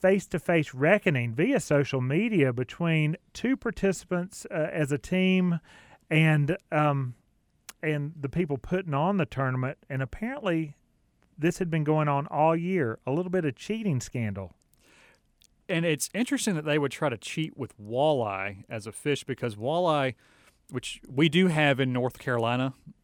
reckoning via social media between two participants uh, as a team, and um, and the people putting on the tournament, and apparently this had been going on all year a little bit of cheating scandal and it's interesting that they would try to cheat with walleye as a fish because walleye which we do have in north carolina